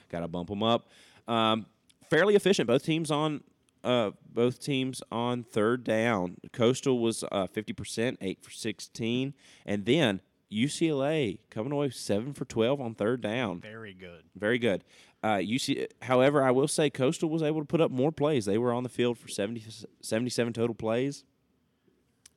Got to bump them up. Um, fairly efficient both teams on uh, both teams on third down. Coastal was uh fifty percent, eight for sixteen, and then UCLA coming away seven for twelve on third down. Very good. Very good. Uh, UC- However, I will say Coastal was able to put up more plays. They were on the field for 70, 77 total plays,